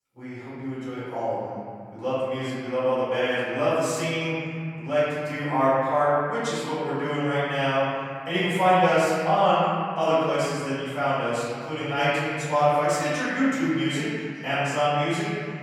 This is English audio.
we hope you enjoy all of them. We love the music. We love all the bands. We love the scene. We'd like to do our part, which is what we're doing right now. And you can find us on other places than you found us, including iTunes, Spotify, Stitcher, YouTube Music, Amazon Music,